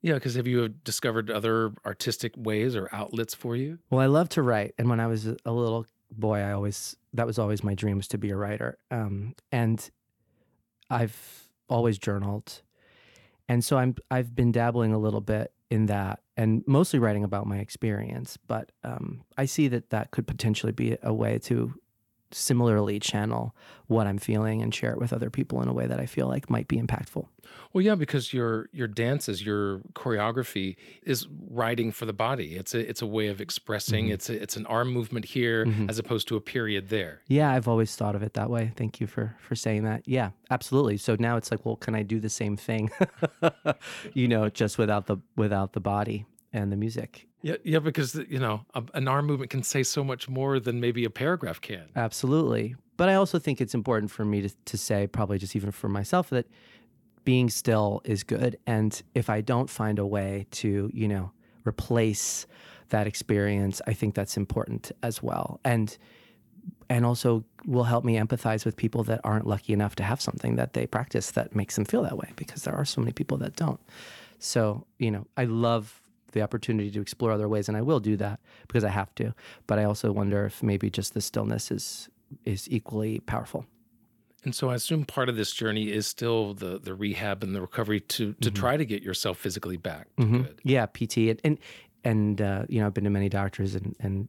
yeah cuz have you discovered other artistic ways or outlets for you well i love to write and when i was a little boy i always that was always my dream was to be a writer um and i've always journaled and so i'm i've been dabbling a little bit in that and mostly writing about my experience but um i see that that could potentially be a way to similarly channel what i'm feeling and share it with other people in a way that i feel like might be impactful. Well yeah because your your dances, your choreography is writing for the body. It's a it's a way of expressing. Mm-hmm. It's a, it's an arm movement here mm-hmm. as opposed to a period there. Yeah, i've always thought of it that way. Thank you for for saying that. Yeah, absolutely. So now it's like, well, can i do the same thing you know, just without the without the body? and the music yeah yeah, because you know an arm movement can say so much more than maybe a paragraph can absolutely but i also think it's important for me to, to say probably just even for myself that being still is good and if i don't find a way to you know replace that experience i think that's important as well and and also will help me empathize with people that aren't lucky enough to have something that they practice that makes them feel that way because there are so many people that don't so you know i love the opportunity to explore other ways and I will do that because I have to but I also wonder if maybe just the stillness is is equally powerful and so I assume part of this journey is still the the rehab and the recovery to to mm-hmm. try to get yourself physically back to mm-hmm. good yeah pt and, and and uh, you know, I've been to many doctors and, and